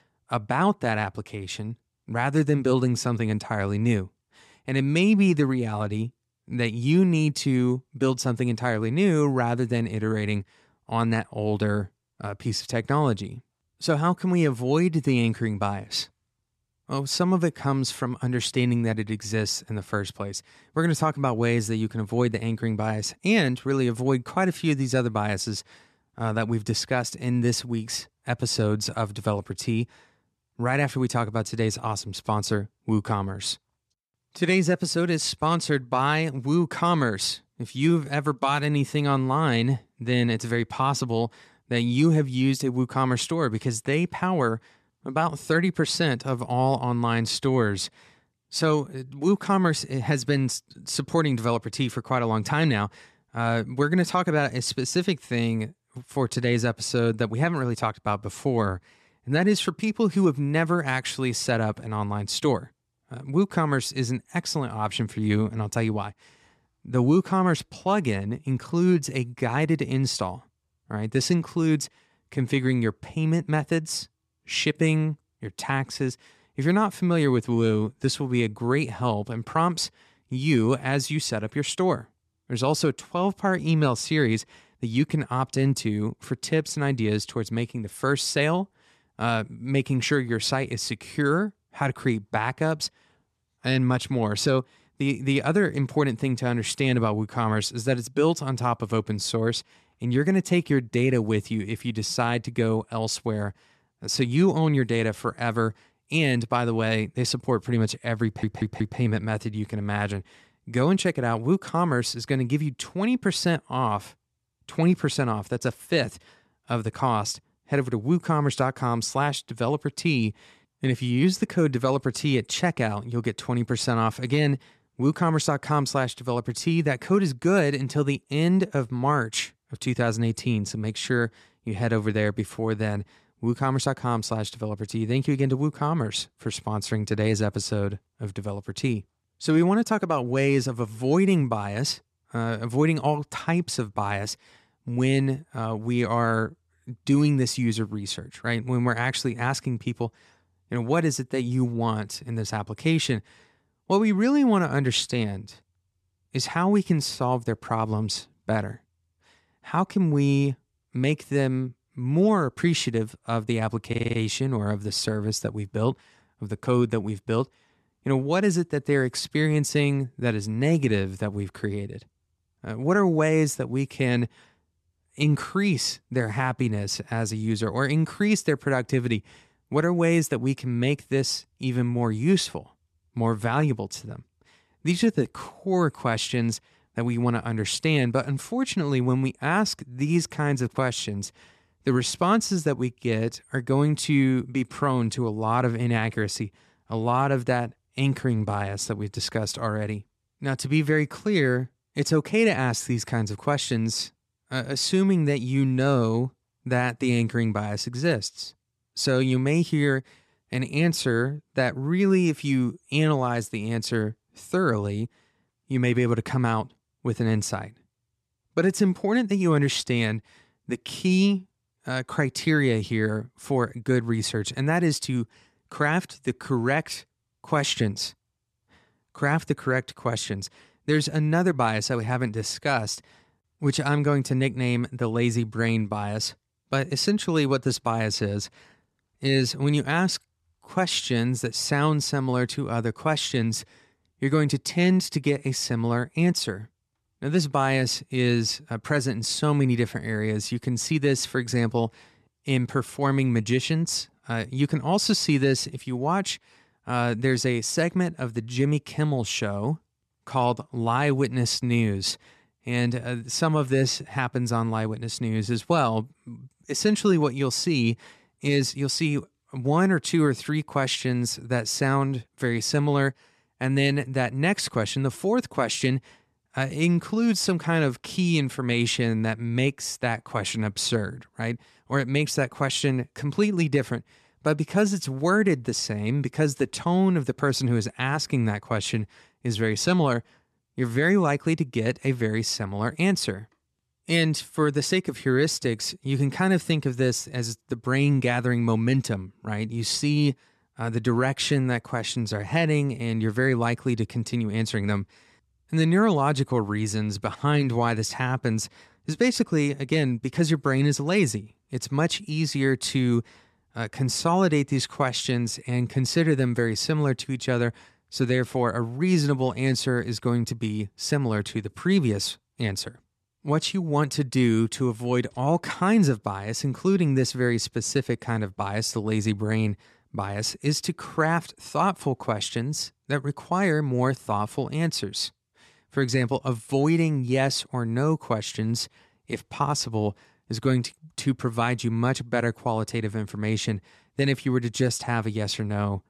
about that application rather than building something entirely new. And it may be the reality that you need to build something entirely new rather than iterating on that older uh, piece of technology. So, how can we avoid the anchoring bias? Well, some of it comes from understanding that it exists in the first place. We're going to talk about ways that you can avoid the anchoring bias and really avoid quite a few of these other biases. Uh, that we've discussed in this week's episodes of developer tea, right after we talk about today's awesome sponsor, woocommerce. today's episode is sponsored by woocommerce. if you've ever bought anything online, then it's very possible that you have used a woocommerce store because they power about 30% of all online stores. so woocommerce has been s- supporting developer tea for quite a long time now. Uh, we're going to talk about a specific thing. For today's episode, that we haven't really talked about before, and that is for people who have never actually set up an online store. WooCommerce is an excellent option for you, and I'll tell you why. The WooCommerce plugin includes a guided install, all right? This includes configuring your payment methods, shipping, your taxes. If you're not familiar with Woo, this will be a great help and prompts you as you set up your store. There's also a 12-part email series. That you can opt into for tips and ideas towards making the first sale, uh, making sure your site is secure, how to create backups, and much more. So the the other important thing to understand about WooCommerce is that it's built on top of open source, and you're going to take your data with you if you decide to go elsewhere. So you own your data forever. And by the way, they support pretty much every payment method you can imagine. Go and check it out. WooCommerce is going to give you twenty percent off. 20% off. That's a fifth of the cost. Head over to WooCommerce.com slash Developer T. And if you use the code Developer T at checkout, you'll get 20% off. Again, WooCommerce.com slash Developer T. That code is good until the end of March of 2018. So make sure you head over there before then. WooCommerce.com slash Developer T. Thank you again to WooCommerce for sponsoring today's episode of Developer T. So we want to talk about ways of avoiding bias. Uh, avoiding all types of bias when uh, we are doing this user research, right? When we're actually asking people, you know, what is it that you want in this application? What we really want to understand is how we can solve their problems better. How can we make them more appreciative of the application or of the service that we've built, of the code that we've built? You know, what is it that they're experiencing that is negative that we've created? What are ways that we can increase their happiness as a user or increase their productivity? What are ways that we can make this even more useful, more valuable to them? These are the core questions that we want to understand. But unfortunately, when we ask these kinds of questions, the responses that we get are going to be prone to a lot of inaccuracy, a lot of that anchoring bias that we've discussed already. Now, to be very clear, it's okay to ask these kinds of questions, uh, assuming that you know that the anchoring bias exists. So, you may hear an answer that really, if you analyze the answer thoroughly, you may be able to come out with an insight. But it's important that you understand the key uh, criteria here for good research, and that is to craft the correct questions. Craft the correct questions. There's another bias that we haven't discussed, which I'm going to nickname the lazy brain bias. But essentially, what this bias is, is when you ask questions that sound similar to other questions, you're going to tend to get a similar answer. Now, this bias is uh, present in so many different areas. You can see this, for example, in performing magicians. Uh, you can also see this if you watch, uh, there's a segment of the Jimmy Kimmel show. Called Lie Witness News. And uh, some of this happens on Lie Witness News as well. Essentially, what you'll see is you'll see one or two or three questions that sound very similar. And then that next question, the fourth question, uh, includes some kind of key information that makes that question absurd, right? Or it makes that question completely different. But because it's worded the same, because the tone of the person who is asking that question is very similar, you're very likely to get a very similar answer. And for the sake of heuristics, you can kind of think of this as the brain gathering momentum, right? You see uh, the direction that questions are heading, and you're very likely to continue answering them. And the neurological reasons behind why this happens is basically, again, because your brain is lazy. It's much easier to uh, consolidate these questions and consider them very similar to each other. So, therefore, a reasonable answer is going to be similar to the previous answer. What you want to do to avoid all kinds of bias, including this very specific kind of bias, the lazy brain bias, is to craft thoughtful questions that require more thoughtful answers. For example, avoiding yes or no questions if possible. Is going to, to provide you much better qualitative information than if you were to just have a yes or no